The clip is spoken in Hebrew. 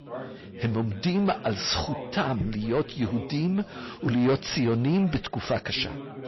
הם עומדים על זכותם להיות יהודים ולהיות ציונים בתקופה קשה.